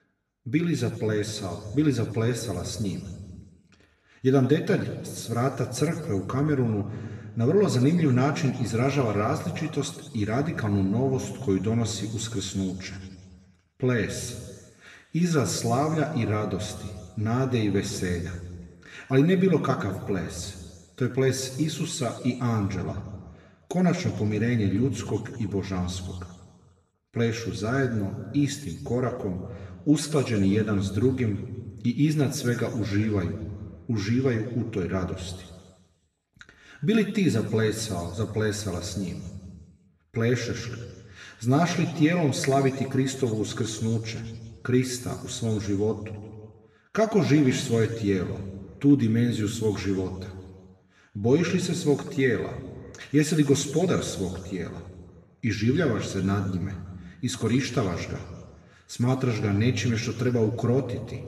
bili za plesao, bili za plesala s njim. Jedan detalj s vrata crkve u Kamerunu na vrlo zanimljiv način izražava različitost i radikalnu novost koju donosi uskrsnuće. Ples, izraz slavlja i radosti, nade i veselja. Ali ne bilo kakav ples. To je ples Isusa i Anđela, konačno pomirenje ljudskog i božanskog. Plešu zajedno, istim korakom, usklađeni jedan s drugim i iznad svega uživaju, uživaju u toj radosti. Bili ti zaplesao, zaplesala s njim? Plešeš li? Znaš li tijelom slaviti Kristovo uskrsnuće? Krista u svom životu? Kako živiš svoje tijelo, tu dimenziju svog života? Bojiš li se svog tijela? Jesi li gospodar svog tijela? I življavaš se nad njime, iskorištavaš ga, smatraš ga nečime što treba ukrotiti,